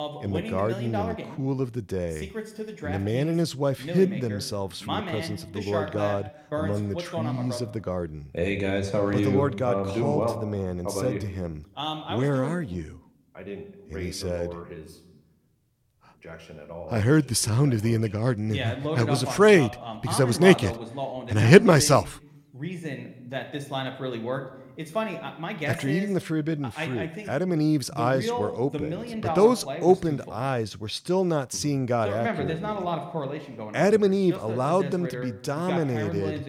in the garden in the cool of the day. And the man and his wife hid themselves from the presence of the Lord God among the trees of the garden. But the Lord God called to the man and said to him, Where are you? And he said, I heard the sound of thee in the garden, and I was afraid because I was naked, and I hid myself. After eating the forbidden fruit, Adam and Eve's eyes were opened, but those opened eyes were still not seeing God accurately. Adam and Eve allowed them to be dominated